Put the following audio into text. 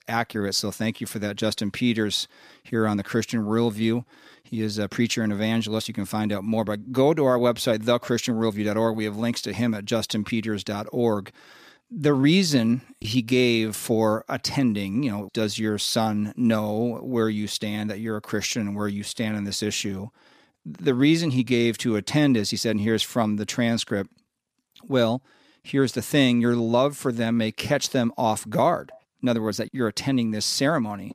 accurate. So thank you for that, Justin Peters, here on the Christian Worldview. He is a preacher and evangelist. You can find out more but go to our website, thechristianworldview.org. We have links to him at justinpeters.org. The reason he gave for attending, you know, does your son know where you stand that you're a Christian and where you stand on this issue? The reason he gave to attend is he said, and here's from the transcript. Well. Here's the thing your love for them may catch them off guard. In other words, that you're attending this ceremony,